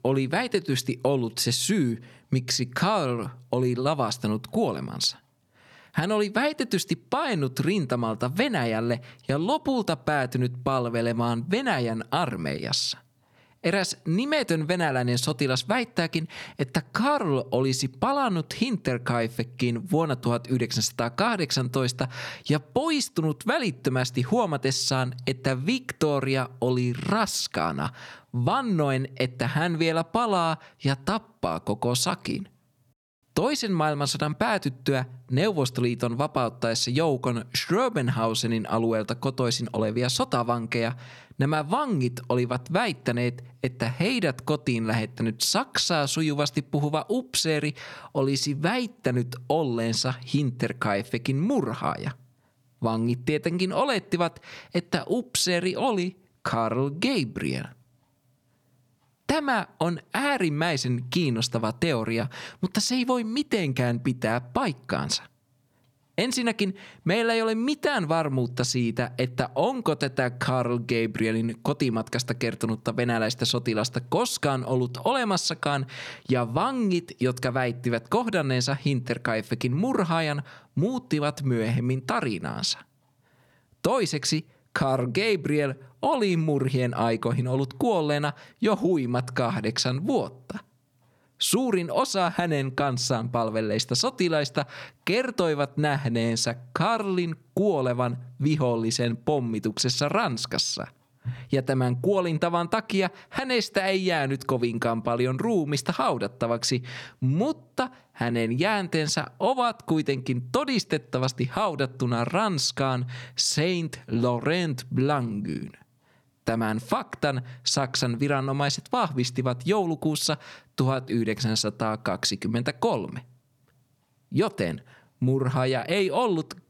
oli väitetysti ollut se syy, miksi Karl oli lavastanut kuolemansa. Hän oli väitetysti paennut rintamalta Venäjälle ja lopulta päätynyt palvelemaan Venäjän armeijassa. Eräs nimetön venäläinen sotilas väittääkin, että Karl olisi palannut Hinterkaifekkiin vuonna 1918 ja poistunut välittömästi huomatessaan, että Victoria oli raskaana, vannoin, että hän vielä palaa ja tappaa koko sakin. Toisen maailmansodan päätyttyä Neuvostoliiton vapauttaessa joukon Schröbenhausenin alueelta kotoisin olevia sotavankeja, nämä vangit olivat väittäneet, että heidät kotiin lähettänyt Saksaa sujuvasti puhuva upseeri olisi väittänyt ollensa Hinterkaifekin murhaaja. Vangit tietenkin olettivat, että upseeri oli Karl Gabriel. Tämä on äärimmäisen kiinnostava teoria, mutta se ei voi mitenkään pitää paikkaansa. Ensinnäkin meillä ei ole mitään varmuutta siitä, että onko tätä Carl Gabrielin kotimatkasta kertonutta venäläistä sotilasta koskaan ollut olemassakaan, ja vangit, jotka väittivät kohdanneensa Hinterkaifekin murhaajan, muuttivat myöhemmin tarinaansa. Toiseksi Carl Gabriel oli murhien aikoihin ollut kuolleena jo huimat kahdeksan vuotta. Suurin osa hänen kanssaan palvelleista sotilaista kertoivat nähneensä Karlin kuolevan vihollisen pommituksessa Ranskassa ja tämän kuolintavan takia hänestä ei jäänyt kovinkaan paljon ruumista haudattavaksi, mutta hänen jäänteensä ovat kuitenkin todistettavasti haudattuna Ranskaan Saint-Laurent-Blangyn. Tämän faktan saksan viranomaiset vahvistivat joulukuussa 1923. Joten murhaaja ei ollut